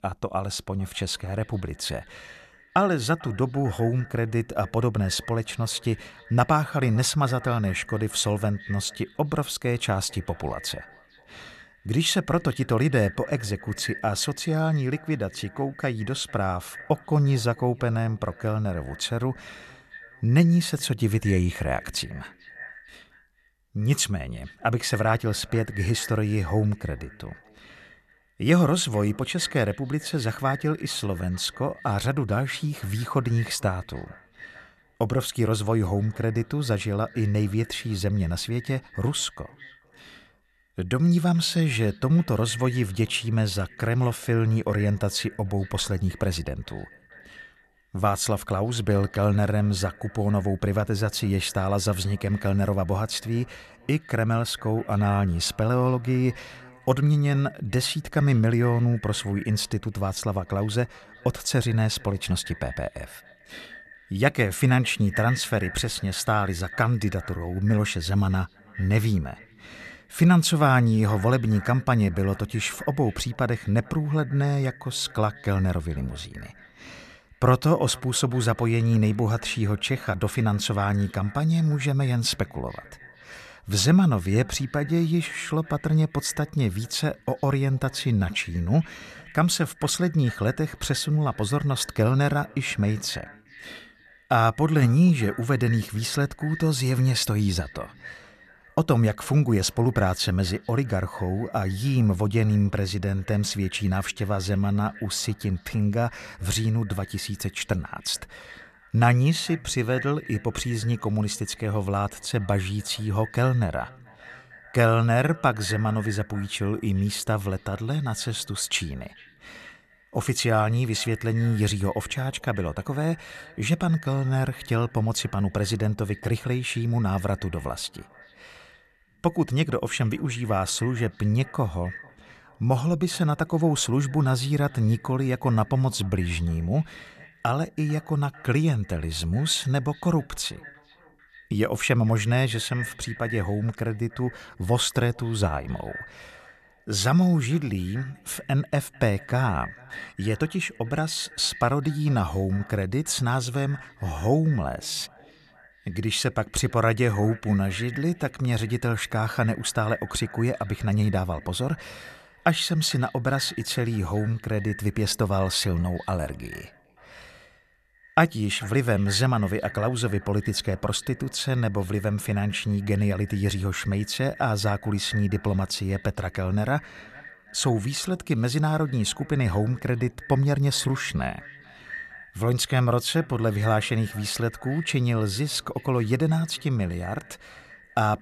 a to alespoň v České republice. Ale za tu dobu Home Credit a podobné společnosti napáchaly nesmazatelné škody v solventnosti obrovské části populace. Když se proto tito lidé po exekuci a sociální likvidaci koukají do zpráv o koni zakoupeném pro Kellnerovu dceru, není se co divit jejich reakcím. Nicméně, abych se vrátil zpět k historii Home Creditu. Jeho rozvoj po České republice zachvátil i Slovensko a řadu dalších východních států. Obrovský rozvoj home kreditu zažila i největší země na světě, Rusko. Domnívám se, že tomuto rozvoji vděčíme za kremlofilní orientaci obou posledních prezidentů. Václav Klaus byl kelnerem za kupónovou privatizaci, jež stála za vznikem kelnerova bohatství i kremelskou anální speleologii, Odměněn desítkami milionů pro svůj institut Václava Klauze od ceřiné společnosti PPF. Jaké finanční transfery přesně stály za kandidaturou Miloše Zemana, nevíme. Financování jeho volební kampaně bylo totiž v obou případech neprůhledné jako skla kelnerovy limuzíny. Proto o způsobu zapojení nejbohatšího Čecha do financování kampaně můžeme jen spekulovat. V Zemanově případě již šlo patrně podstatně více o orientaci na Čínu, kam se v posledních letech přesunula pozornost Kellnera i Šmejce. A podle níže uvedených výsledků to zjevně stojí za to. O tom, jak funguje spolupráce mezi oligarchou a jím voděným prezidentem, svědčí návštěva Zemana u Sitimpinga v říjnu 2014 – na ní si přivedl i popřízní komunistického vládce bažícího Kelnera. Kelner pak Zemanovi zapůjčil i místa v letadle na cestu z Číny. Oficiální vysvětlení Jiřího Ovčáčka bylo takové, že pan Kelner chtěl pomoci panu prezidentovi k rychlejšímu návratu do vlasti. Pokud někdo ovšem využívá služeb někoho, mohlo by se na takovou službu nazírat nikoli jako na pomoc bližnímu, ale i jako na klientelismus nebo korupci. Je ovšem možné, že jsem v případě home kreditu vostré tu zájmou. Za mou židlí v NFPK je totiž obraz s parodií na home kredit s názvem Homeless. Když se pak při poradě houpu na židli, tak mě ředitel škácha neustále okřikuje, abych na něj dával pozor, až jsem si na obraz i celý home kredit vypěstoval silnou alergii. Ať již vlivem Zemanovi a Klauzovi politické prostituce nebo vlivem finanční geniality Jiřího Šmejce a zákulisní diplomacie Petra Kelnera, jsou výsledky mezinárodní skupiny Home Credit poměrně slušné. V loňském roce podle vyhlášených výsledků činil zisk okolo 11 miliard a